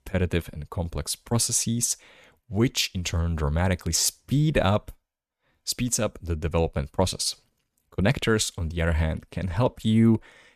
and complex processes, which in turn dramatically speed up, speeds up the development process. Connectors, on the other hand, can help you